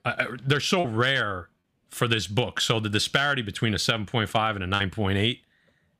they're so rare for this book so the disparity between a 7.5 and a